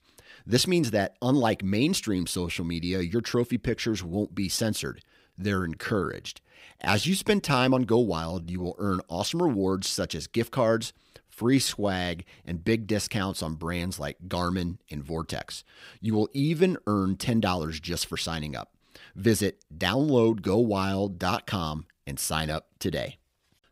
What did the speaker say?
This means that, unlike mainstream social media, your trophy pictures won't be censored. They're encouraged. As you spend time on Go Wild, you will earn awesome rewards such as gift cards, free swag, and big discounts on brands like Garmin and Vortex. You will even earn $10 just for signing up. Visit downloadgowild.com and sign up today.